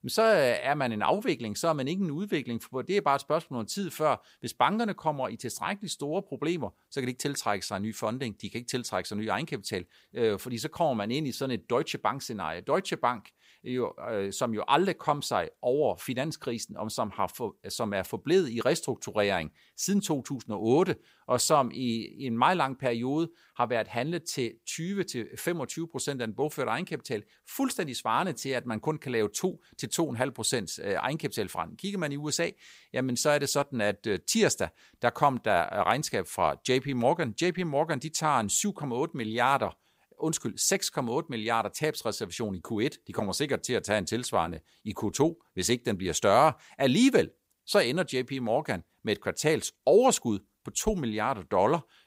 men så er man en afvikling, så er man ikke en udvikling, for det er bare et spørgsmål om tid før. Hvis bankerne kommer i tilstrækkeligt store problemer, så kan de ikke tiltrække sig en ny funding, de kan ikke tiltrække sig en ny egenkapital, fordi så kommer man ind i sådan et Deutsche Bank-scenarie. Deutsche Bank, jo, øh, som jo aldrig kom sig over finanskrisen, og som, har for, som er forblevet i restrukturering siden 2008, og som i, i en meget lang periode har været handlet til 20-25% af den bogførte egenkapital, fuldstændig svarende til, at man kun kan lave 2-2,5% egenkapital frem. Kigger man i USA, jamen, så er det sådan, at tirsdag der kom der regnskab fra JP Morgan. JP Morgan de tager en 7,8 milliarder undskyld, 6,8 milliarder tabsreservation i Q1. De kommer sikkert til at tage en tilsvarende i Q2, hvis ikke den bliver større. Alligevel så ender JP Morgan med et kvartals overskud på 2 milliarder dollar.